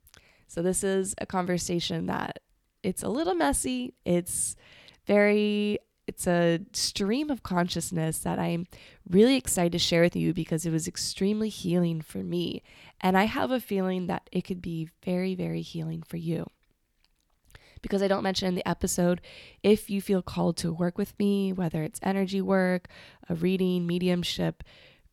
so this is a conversation that it's a little messy it's very it's a stream of consciousness that I'm really excited to share with you because it was extremely healing for me. And I have a feeling that it could be very, very healing for you. Because I don't mention in the episode, if you feel called to work with me, whether it's energy work, a reading, mediumship,